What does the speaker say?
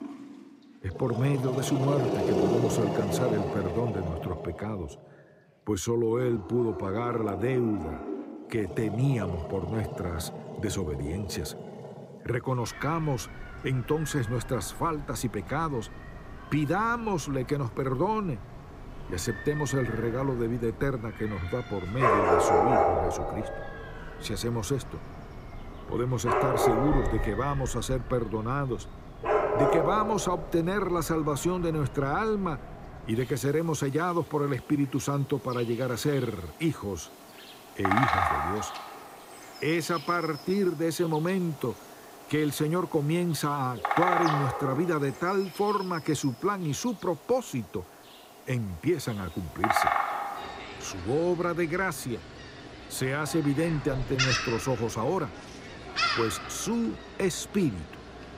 Es por medio de su muerte que podemos alcanzar el perdón de nuestros pecados, pues sólo Él pudo pagar la deuda que teníamos por nuestras desobediencias. Reconozcamos entonces nuestras faltas y pecados. Pidámosle que nos perdone y aceptemos el regalo de vida eterna que nos da por medio de su Hijo Jesucristo. Si hacemos esto, podemos estar seguros de que vamos a ser perdonados, de que vamos a obtener la salvación de nuestra alma y de que seremos sellados por el Espíritu Santo para llegar a ser hijos e hijas de Dios. Es a partir de ese momento que el Señor comienza a actuar en nuestra vida de tal forma que su plan y su propósito empiezan a cumplirse. Su obra de gracia se hace evidente ante nuestros ojos ahora, pues su espíritu,